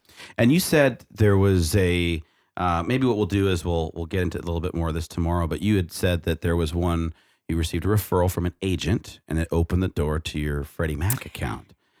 And you said there was a uh, maybe. What we'll do is we'll we'll get into a little bit more of this tomorrow. But you had said that there was one you received a referral from an agent and it opened the door to your Freddie Mac account.